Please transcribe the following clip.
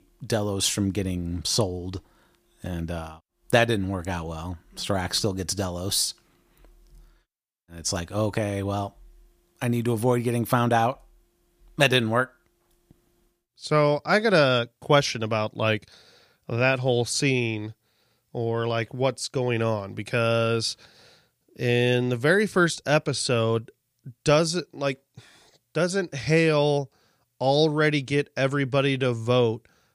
Delos from getting sold, and uh that didn't work out well. Strax still gets Delos, and it's like, okay, well, I need to avoid getting found out. That didn't work. So I got a question about like that whole scene, or like what's going on, because in the very first episode doesn't like doesn't hale already get everybody to vote